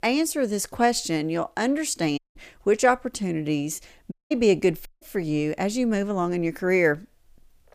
answer this question, you'll understand which opportunities be a good fit for you as you move along in your career.